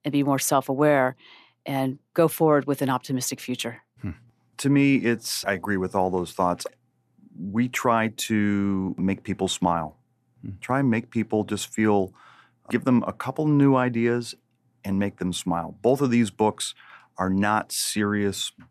and be more self-aware. And go forward with an optimistic future. Hmm. To me, it's I agree with all those thoughts. We try to make people smile, hmm. try and make people just feel, give them a couple new ideas, and make them smile. Both of these books are not serious,